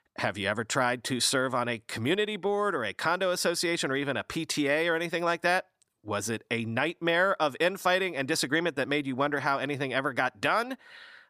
have you ever tried to serve on a community board or a condo association or even a PTA or anything like that? Was it a nightmare of infighting and disagreement that made you wonder how anything ever got done?